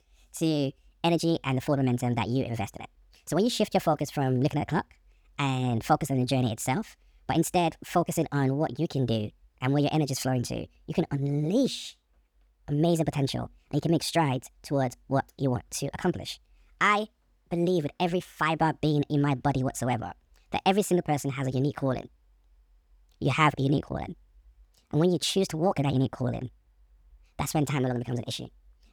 to. Energy and the full momentum that you invest in it. So, when you shift your focus from looking at the clock and focusing on the journey itself, but instead focusing on what you can do and where your energy is flowing to, you can unleash amazing potential and you can make strides towards what you want to accomplish. I believe with every fiber being in my body whatsoever. That every single person has a unique calling. You have a unique calling. And when you choose to walk in that unique calling, that's when time no longer becomes an issue.